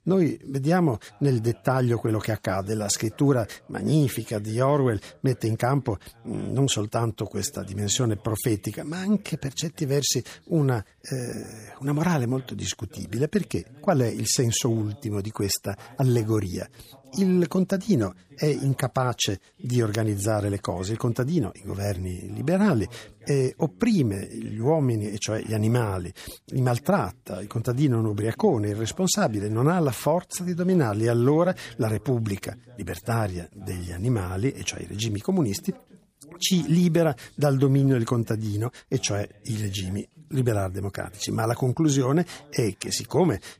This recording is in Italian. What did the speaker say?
noi vediamo nel dettaglio quello che accade. La scrittura magnifica di Orwell mette in campo mh, non soltanto questa dimensione profetica, ma anche per certi versi una, eh, una morale molto discutibile. Perché qual è il senso ultimo di questa allegoria? Il contadino è incapace di organizzare le cose, il contadino, i governi liberali, eh, opprime gli uomini e cioè gli animali, li maltratta, il contadino è un ubriacone, irresponsabile, non ha la forza di dominarli e allora la Repubblica Libertaria degli Animali, e cioè i regimi comunisti, ci libera dal dominio del contadino e cioè i regimi liberal democratici, ma la conclusione è che siccome